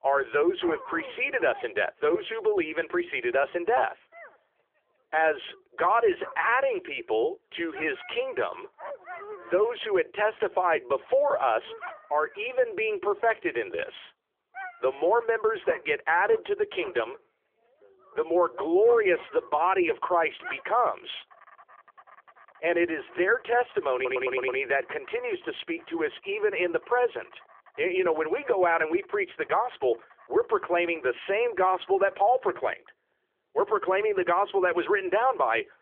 are those who have preceded us in death, those who believe and preceded us in death. As God is adding people to his kingdom, those who had testified before us are even being perfected in this. The more members that get added to the kingdom, the more glorious the body of Christ becomes. And it is their testimony that continues to speak to us even in the present. You know, when we go out and we preach the gospel, we're proclaiming the same gospel that Paul proclaimed. We're proclaiming the gospel that was written down by